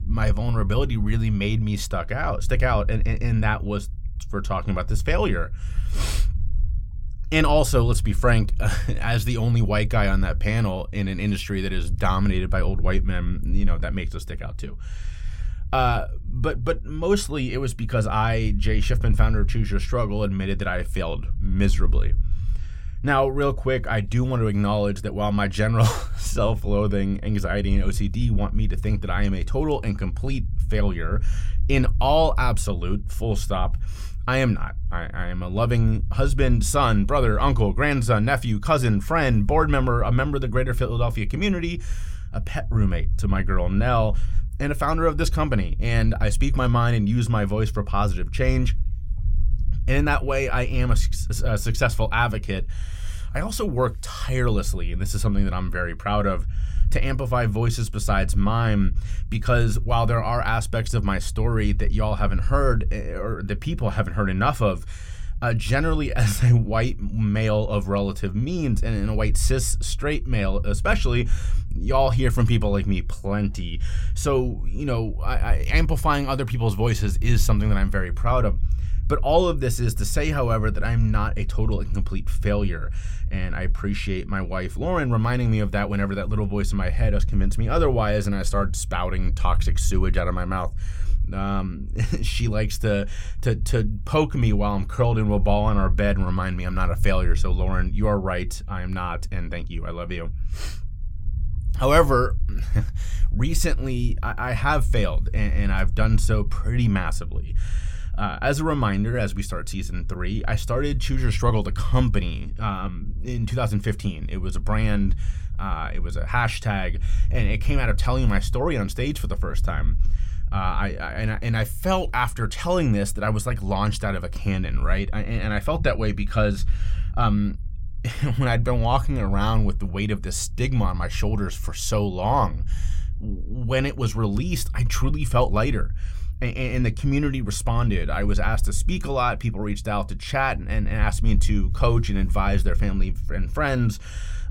my vulnerability really made me stick out, stick out, and, and and that was for talking about this failure. And also, let's be frank, as the only white guy on that panel in an industry that is dominated by old white men, you know that makes us stick out too. Uh, but but mostly it was because I, Jay Schiffman, founder of Choose Your Struggle, admitted that I failed miserably. Now, real quick, I do want to acknowledge that while my general self loathing, anxiety, and OCD want me to think that I am a total and complete failure in all absolute, full stop, I am not. I, I am a loving husband, son, brother, uncle, grandson, nephew, cousin, friend, board member, a member of the greater Philadelphia community, a pet roommate to my girl, Nell, and a founder of this company. And I speak my mind and use my voice for positive change. And in that way, I am a successful advocate. I also work tirelessly, and this is something that I'm very proud of, to amplify voices besides mine. Because while there are aspects of my story that y'all haven't heard or that people haven't heard enough of, uh, generally, as a white male of relative means and in a white cis straight male, especially, y'all hear from people like me plenty. So, you know, I, I, amplifying other people's voices is something that I'm very proud of. But all of this is to say, however, that I'm not a total and complete failure. And I appreciate my wife, Lauren, reminding me of that whenever that little voice in my head has convinced me otherwise and I start spouting toxic sewage out of my mouth. Um, she likes to, to, to poke me while I'm curled into a ball on our bed and remind me I'm not a failure. So, Lauren, you are right. I am not. And thank you. I love you. However, recently I, I have failed and, and I've done so pretty massively. Uh, as a reminder, as we start season three, I started Choose Your Struggle the company um, in 2015. It was a brand, uh, it was a hashtag, and it came out of telling my story on stage for the first time. Uh, I, I, and I and I felt after telling this that I was like launched out of a cannon, right? I, and I felt that way because um, when I'd been walking around with the weight of this stigma on my shoulders for so long, when it was released, I truly felt lighter. And the community responded. I was asked to speak a lot. People reached out to chat and asked me to coach and advise their family and friends.